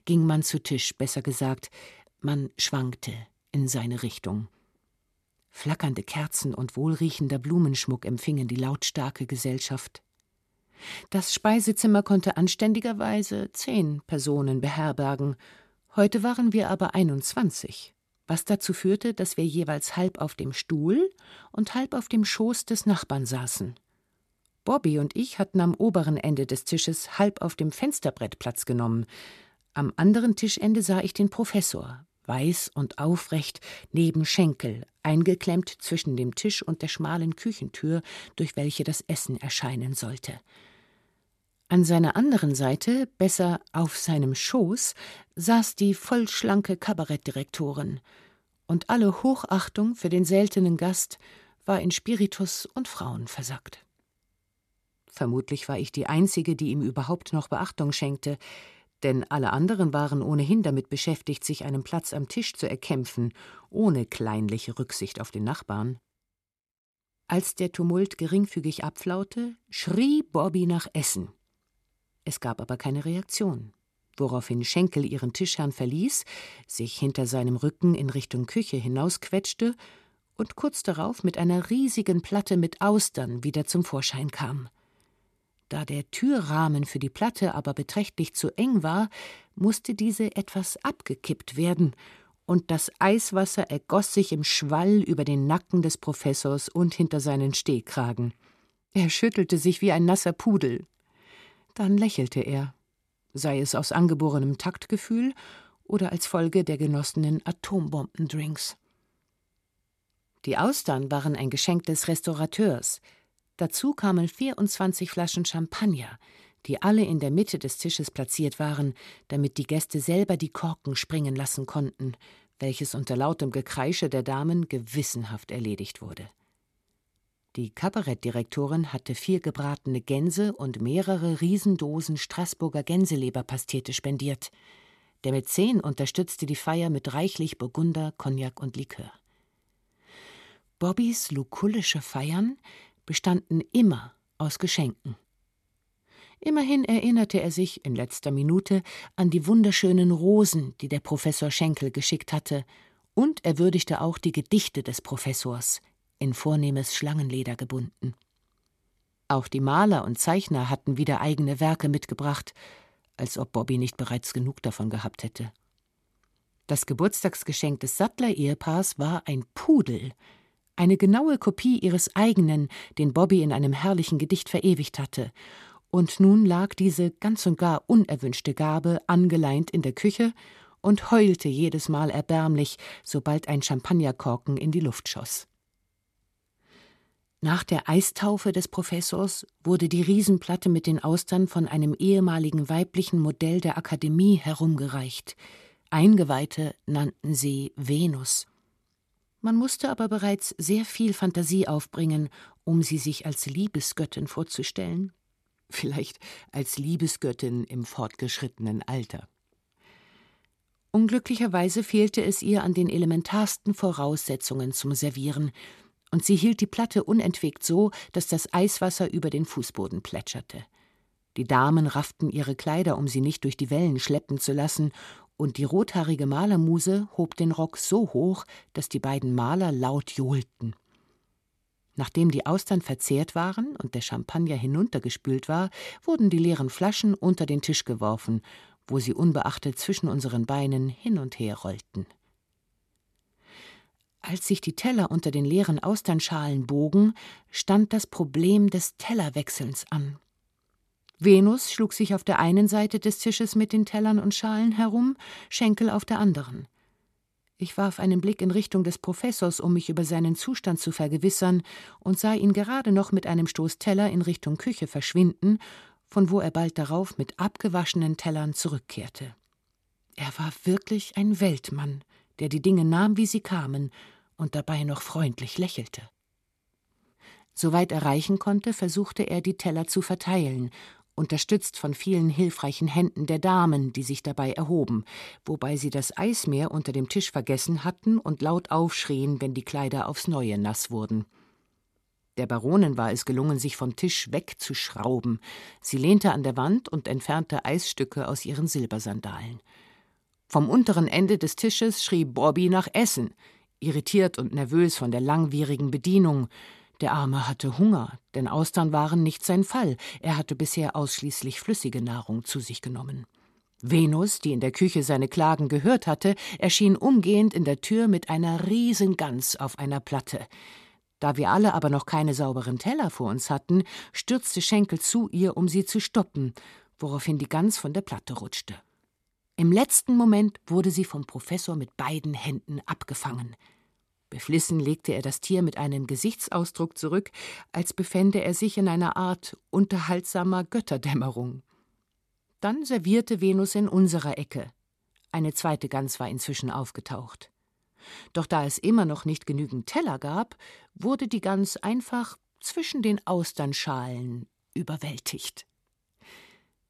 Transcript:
ging man zu Tisch, besser gesagt, man schwankte in seine Richtung. Flackernde Kerzen und wohlriechender Blumenschmuck empfingen die lautstarke Gesellschaft. Das Speisezimmer konnte anständigerweise zehn Personen beherbergen, heute waren wir aber einundzwanzig. Was dazu führte, dass wir jeweils halb auf dem Stuhl und halb auf dem Schoß des Nachbarn saßen. Bobby und ich hatten am oberen Ende des Tisches halb auf dem Fensterbrett Platz genommen. Am anderen Tischende sah ich den Professor, weiß und aufrecht, neben Schenkel, eingeklemmt zwischen dem Tisch und der schmalen Küchentür, durch welche das Essen erscheinen sollte. An seiner anderen Seite, besser auf seinem Schoß, saß die vollschlanke Kabarettdirektorin, und alle Hochachtung für den seltenen Gast war in Spiritus und Frauen versackt. Vermutlich war ich die Einzige, die ihm überhaupt noch Beachtung schenkte, denn alle anderen waren ohnehin damit beschäftigt, sich einen Platz am Tisch zu erkämpfen, ohne kleinliche Rücksicht auf den Nachbarn. Als der Tumult geringfügig abflaute, schrie Bobby nach Essen. Es gab aber keine Reaktion, woraufhin Schenkel ihren Tischherrn verließ, sich hinter seinem Rücken in Richtung Küche hinausquetschte und kurz darauf mit einer riesigen Platte mit Austern wieder zum Vorschein kam. Da der Türrahmen für die Platte aber beträchtlich zu eng war, musste diese etwas abgekippt werden, und das Eiswasser ergoss sich im Schwall über den Nacken des Professors und hinter seinen Stehkragen. Er schüttelte sich wie ein nasser Pudel. Dann lächelte er, sei es aus angeborenem Taktgefühl oder als Folge der genossenen Atombombendrinks. Die Austern waren ein Geschenk des Restaurateurs, dazu kamen vierundzwanzig Flaschen Champagner, die alle in der Mitte des Tisches platziert waren, damit die Gäste selber die Korken springen lassen konnten, welches unter lautem Gekreische der Damen gewissenhaft erledigt wurde. Die Kabarettdirektorin hatte vier gebratene Gänse und mehrere Riesendosen Straßburger Gänseleberpastete spendiert. Der Mäzen unterstützte die Feier mit reichlich Burgunder, Cognac und Likör. Bobbys lukullische Feiern bestanden immer aus Geschenken. Immerhin erinnerte er sich in letzter Minute an die wunderschönen Rosen, die der Professor Schenkel geschickt hatte, und er würdigte auch die Gedichte des Professors. In vornehmes Schlangenleder gebunden. Auch die Maler und Zeichner hatten wieder eigene Werke mitgebracht, als ob Bobby nicht bereits genug davon gehabt hätte. Das Geburtstagsgeschenk des Sattler-Ehepaars war ein Pudel, eine genaue Kopie ihres eigenen, den Bobby in einem herrlichen Gedicht verewigt hatte. Und nun lag diese ganz und gar unerwünschte Gabe angeleint in der Küche und heulte jedes Mal erbärmlich, sobald ein Champagnerkorken in die Luft schoss. Nach der Eistaufe des Professors wurde die Riesenplatte mit den Austern von einem ehemaligen weiblichen Modell der Akademie herumgereicht. Eingeweihte nannten sie Venus. Man musste aber bereits sehr viel Fantasie aufbringen, um sie sich als Liebesgöttin vorzustellen, vielleicht als Liebesgöttin im fortgeschrittenen Alter. Unglücklicherweise fehlte es ihr an den elementarsten Voraussetzungen zum Servieren, und sie hielt die Platte unentwegt so, dass das Eiswasser über den Fußboden plätscherte. Die Damen rafften ihre Kleider, um sie nicht durch die Wellen schleppen zu lassen, und die rothaarige Malermuse hob den Rock so hoch, dass die beiden Maler laut johlten. Nachdem die Austern verzehrt waren und der Champagner hinuntergespült war, wurden die leeren Flaschen unter den Tisch geworfen, wo sie unbeachtet zwischen unseren Beinen hin und her rollten. Als sich die Teller unter den leeren Austernschalen bogen, stand das Problem des Tellerwechselns an. Venus schlug sich auf der einen Seite des Tisches mit den Tellern und Schalen herum, Schenkel auf der anderen. Ich warf einen Blick in Richtung des Professors, um mich über seinen Zustand zu vergewissern, und sah ihn gerade noch mit einem Stoß Teller in Richtung Küche verschwinden, von wo er bald darauf mit abgewaschenen Tellern zurückkehrte. Er war wirklich ein Weltmann, der die Dinge nahm, wie sie kamen, und dabei noch freundlich lächelte. Soweit er reichen konnte, versuchte er, die Teller zu verteilen, unterstützt von vielen hilfreichen Händen der Damen, die sich dabei erhoben, wobei sie das Eismeer unter dem Tisch vergessen hatten und laut aufschrien, wenn die Kleider aufs Neue nass wurden. Der Baronin war es gelungen, sich vom Tisch wegzuschrauben. Sie lehnte an der Wand und entfernte Eisstücke aus ihren Silbersandalen. Vom unteren Ende des Tisches schrie Bobby nach Essen irritiert und nervös von der langwierigen Bedienung. Der Arme hatte Hunger, denn Austern waren nicht sein Fall, er hatte bisher ausschließlich flüssige Nahrung zu sich genommen. Venus, die in der Küche seine Klagen gehört hatte, erschien umgehend in der Tür mit einer Riesengans auf einer Platte. Da wir alle aber noch keine sauberen Teller vor uns hatten, stürzte Schenkel zu ihr, um sie zu stoppen, woraufhin die Gans von der Platte rutschte. Im letzten Moment wurde sie vom Professor mit beiden Händen abgefangen. Beflissen legte er das Tier mit einem Gesichtsausdruck zurück, als befände er sich in einer Art unterhaltsamer Götterdämmerung. Dann servierte Venus in unserer Ecke. Eine zweite Gans war inzwischen aufgetaucht. Doch da es immer noch nicht genügend Teller gab, wurde die Gans einfach zwischen den Austernschalen überwältigt.